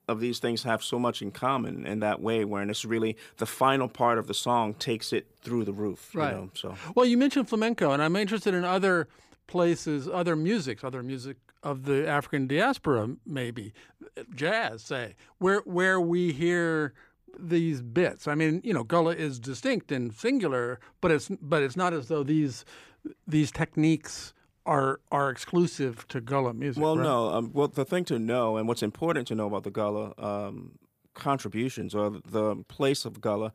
of these things have so much in common in that way where it's really the final part of the song takes it through the roof. Right. You know, so Well you mentioned flamenco and I'm interested in other places, other music, other music of the African diaspora, maybe. Jazz, say, where where we hear these bits. I mean, you know, gullah is distinct and singular, but it's but it's not as though these these techniques are, are exclusive to Gullah music. Well, right? no. Um, well, the thing to know, and what's important to know about the Gullah um, contributions or the place of Gullah,